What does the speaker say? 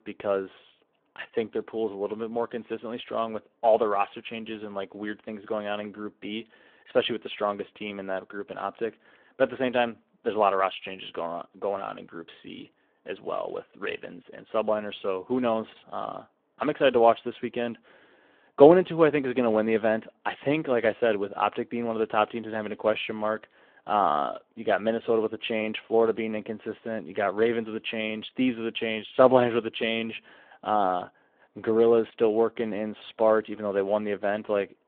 because i think their pool is a little bit more consistently strong with all the roster changes and like weird things going on in group b especially with the strongest team in that group in optic but at the same time there's a lot of roster changes going on going on in Group C as well with Ravens and Subliners. So who knows? Uh, I'm excited to watch this weekend. Going into who I think is going to win the event, I think like I said, with Optic being one of the top teams and having a question mark. Uh, you got Minnesota with a change, Florida being inconsistent. You got Ravens with a change, Thieves with a change, Subliners with a change, uh, gorillas still working in Spart. Even though they won the event, like.